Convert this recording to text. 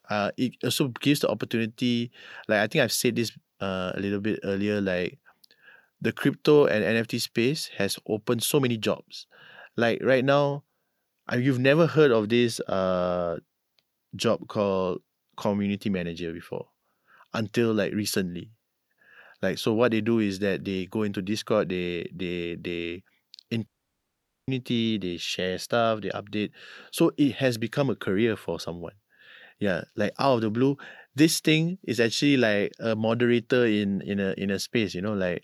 uh, it also gives the opportunity like I think I've said this uh, a little bit earlier like the crypto and NFT space has opened so many jobs like right now you've never heard of this uh job called community manager before until like recently like so what they do is that they go into discord they they they interact community they share stuff they update so it has become a career for someone yeah like out of the blue This thing is actually like a moderator in in a, in a space, you know? Like,